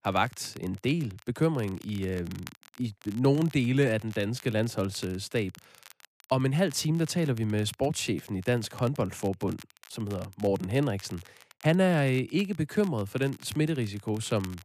har vagt en del bekymring i uh, i nogle dele af den danske landsholdsstab. Uh, om en halv time, der taler vi med sportschefen i Dansk håndboldforbund, som hedder Morten Henriksen. Han er uh, ikke bekymret for den smitterisiko, som